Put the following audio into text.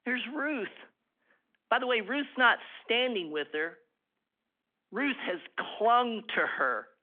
There's Ruth. By the way, Ruth's not standing with her, Ruth has clung to her